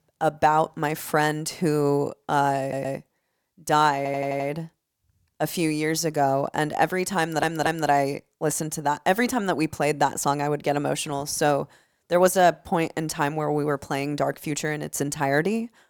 about my friend who uh, died a few years ago and every time that I listened to that every time that we played that song I would get emotional so there was a point in time where we were playing dark future in its entirety